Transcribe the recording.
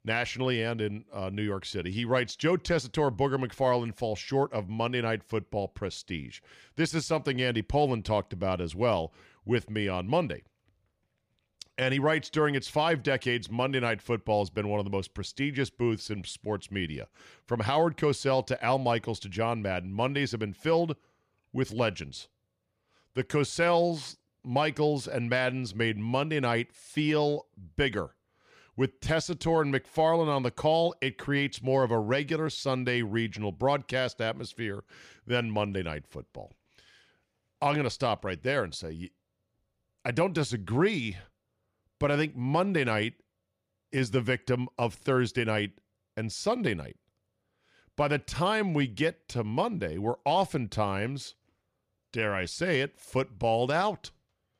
nationally and in uh, New York City. He writes Joe Tessitore, Booger McFarland fall short of Monday Night Football prestige. This is something Andy Poland talked about as well with me on Monday. And he writes during its five decades Monday Night Football has been one of the most prestigious booths in sports media. From Howard Cosell to Al Michaels to John Madden, Mondays have been filled with legends. The Cosells, Michaels and Maddens made Monday Night feel bigger. With Tessitore and McFarlane on the call, it creates more of a regular Sunday regional broadcast atmosphere than Monday night football. I'm gonna stop right there and say, I don't disagree, but I think Monday night is the victim of Thursday night and Sunday night. By the time we get to Monday, we're oftentimes, dare I say it, footballed out.